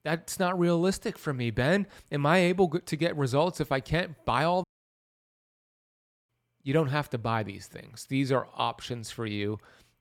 That's not realistic for me, Ben. Am I able to get results if I can't buy all you don't have to buy these things. These are options for you